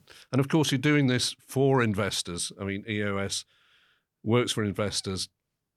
And of course, you're doing this for investors. I mean, EOS works for investors.